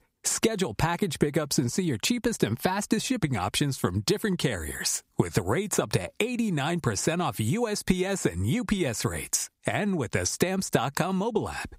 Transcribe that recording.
Schedule package pickups and see your cheapest and fastest shipping options from different carriers, with rates up to 89% off USPS and UPS rates, and with the Stamps.com mobile app.